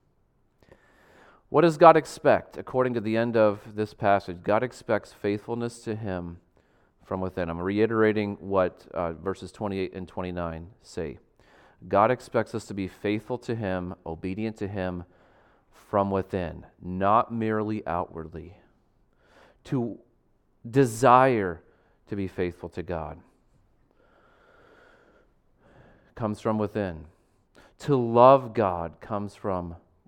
What does God expect? According to the end of this passage, God expects faithfulness to him from within. I'm reiterating what uh, verses 28 and 29 say God expects us to be faithful to him, obedient to him from within, not merely outwardly. To Desire to be faithful to God it comes from within. To love God comes from